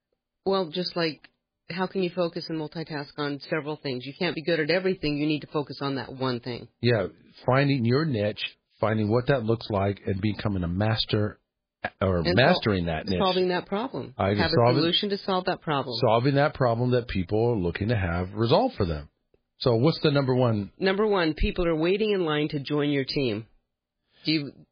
Well, just like how can you focus and multitask on several things? You can't be good at everything. You need to focus on that one thing. Yeah, finding your niche, finding what that looks like, and becoming a master or and mastering so, that niche. solving that problem i have solving, a solution to solve that problem solving that problem that people are looking to have resolved for them so what's the number one number one people are waiting in line to join your team do you